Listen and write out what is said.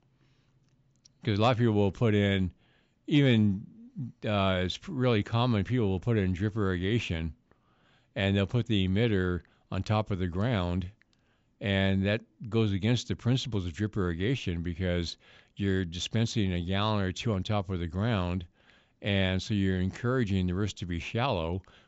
Because wow. a lot of people will put in, even uh, it's really common, people will put in drip irrigation and they'll put the emitter on top of the ground. And that goes against the principles of drip irrigation because you're dispensing a gallon or two on top of the ground. And so you're encouraging the risk to be shallow,